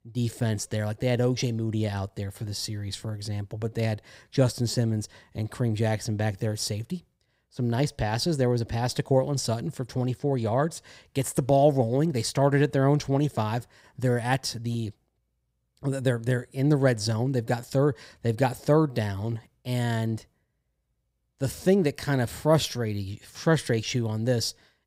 defense there. Like they had O. J. Moody out there for the series, for example, but they had Justin Simmons and Kareem Jackson back there at safety some nice passes there was a pass to Cortland Sutton for 24 yards gets the ball rolling they started at their own 25 they're at the they're they're in the red zone they've got third they've got third down and the thing that kind of frustrate frustrates you on this